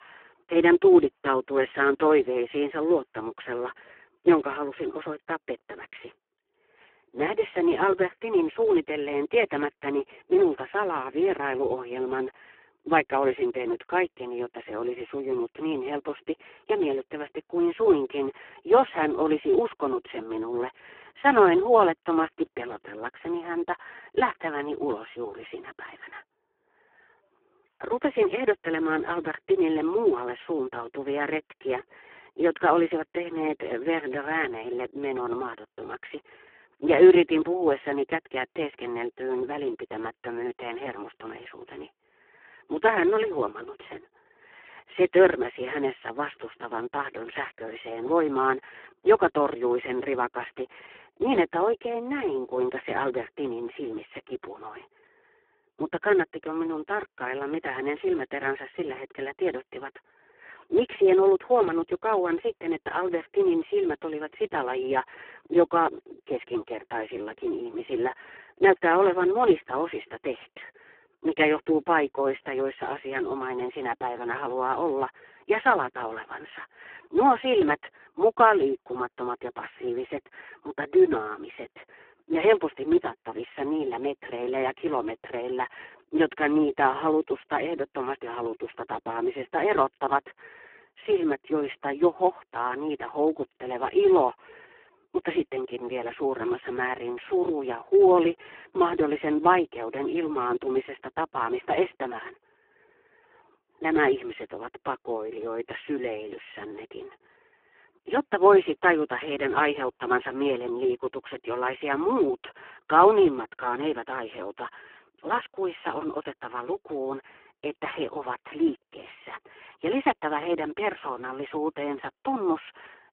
heidän tuudittautuessaan toiveisiinsa luottamuksella, jonka halusin osoittaa pettäväksi. Nähdessäni Albertinin suunnitelleen tietämättäni minulta salaa vierailuohjelman, vaikka olisin tehnyt kaikkeni, jotta se olisi sujunut niin helposti ja miellyttävästi kuin suinkin, jos hän olisi uskonut sen minulle, sanoin huolettomasti pelotellakseni häntä lähteväni ulos juuri sinä päivänä. Rupesin ehdottelemaan Albertinille muualle suuntautuvia retkiä, jotka olisivat tehneet Verderääneille menon mahdottomaksi, ja yritin puhuessani kätkeä teeskenneltyyn välinpitämättömyyteen hermostuneisuuteni. Mutta hän oli huomannut sen. Se törmäsi hänessä vastustavan tahdon sähköiseen voimaan, joka torjui sen rivakasti, niin että oikein näin, kuinka se Albertinin silmissä kipunoi. Mutta kannattikin minun tarkkailla, mitä hänen silmäteränsä sillä hetkellä tiedottivat. Miksi en ollut huomannut jo kauan sitten, että Albertinin silmät olivat sitä lajia, joka keskinkertaisillakin ihmisillä näyttää olevan monista osista tehty, mikä johtuu paikoista, joissa asianomainen sinä päivänä haluaa olla ja salata olevansa. Nuo silmät mukaan liikkumattomat ja passiiviset, mutta dynaamiset ja helposti mitattavissa niillä metreillä ja kilometreillä, jotka niitä halutusta ehdottomasti halutusta tapaamisesta erottavat, silmät joista jo hohtaa niitä houkutteleva ilo, mutta sittenkin vielä suuremmassa määrin suru ja huoli mahdollisen vaikeuden ilmaantumisesta tapaamista estämään. Nämä ihmiset ovat pakoilijoita syleilyssännekin. Jotta voisi tajuta heidän aiheuttamansa mielenliikutukset, jollaisia muut kauniimmatkaan eivät aiheuta, laskuissa on otettava lukuun, että he ovat liikkeessä ja lisättävä heidän persoonallisuuteensa tunnus,